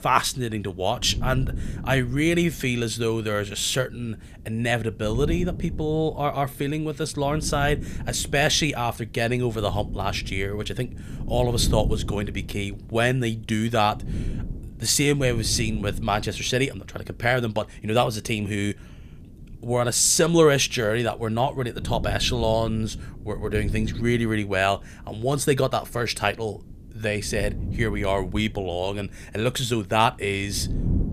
fascinating to watch and I really feel as though there's a certain inevitability that people are, are feeling with this Lawrence side, especially after getting over the hump last year, which I think all of us thought was going to be key when they do that. The same way we've seen with Manchester City, I'm not trying to compare them, but you know, that was a team who were on a similar ish journey that were not really at the top echelons, were, were doing things really, really well. And once they got that first title, they said, Here we are, we belong. And it looks as though that is